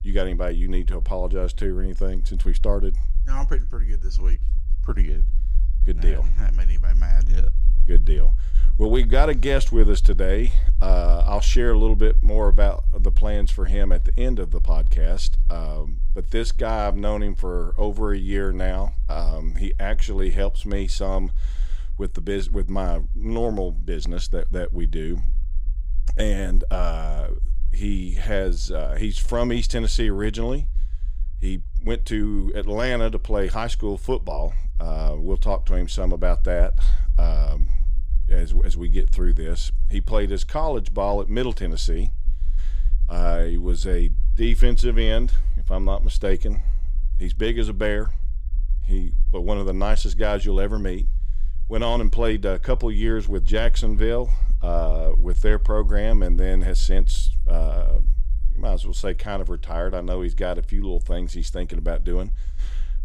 you got anybody you need to apologize to or anything since we started? No, I'm pretty pretty good this week. I'm pretty good. Good Man. deal. I not made anybody mad yet. Yeah. Good deal. Well, we've got a guest with us today. Uh, I'll share a little bit more about the plans for him at the end of the podcast. Um, but this guy, I've known him for over a year now. Um, he actually helps me some with the biz- with my normal business that, that we do. And uh, he has. Uh, he's from East Tennessee originally. He went to Atlanta to play high school football. Uh, we'll talk to him some about that. Um, as as we get through this, he played his college ball at Middle Tennessee. Uh, he was a defensive end, if I'm not mistaken. He's big as a bear, He, but one of the nicest guys you'll ever meet. Went on and played a couple years with Jacksonville uh, with their program, and then has since, uh, you might as well say, kind of retired. I know he's got a few little things he's thinking about doing